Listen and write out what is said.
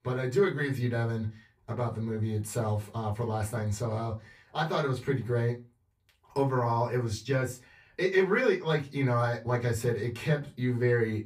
But I do agree with you, Devin, about the movie itself. Uh, for Last Night in Soho, I thought it was pretty great. Overall, it was just it, it really like you know I, like I said it kept you very